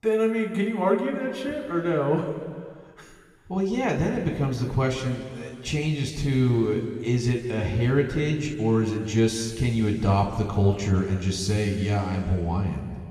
then I mean, can you argue that shit or no? Well, yeah, then it becomes the question uh, changes to is it a heritage or is it just can you adopt the culture and just say, yeah, I'm Hawaiian?